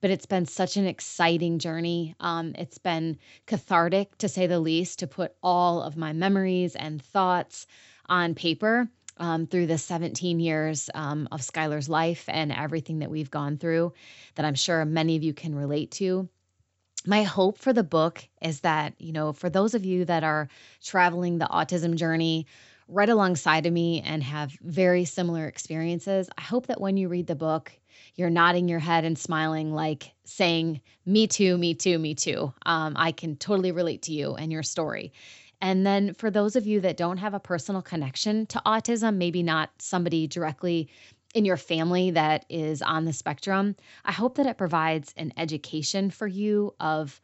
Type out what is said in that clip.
But it's been such an exciting journey. Um, it's been cathartic, to say the least, to put all of my memories and thoughts. On paper, um, through the 17 years um, of Skyler's life and everything that we've gone through, that I'm sure many of you can relate to. My hope for the book is that you know, for those of you that are traveling the autism journey right alongside of me and have very similar experiences, I hope that when you read the book, you're nodding your head and smiling, like saying, "Me too, me too, me too. Um, I can totally relate to you and your story." and then for those of you that don't have a personal connection to autism maybe not somebody directly in your family that is on the spectrum i hope that it provides an education for you of